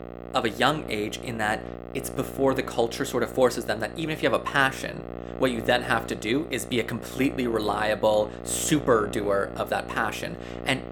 of a young age in that it's before the culture sort of forces them that even if you have a passion what you then have to do is be a completely reliable super doer of that passion and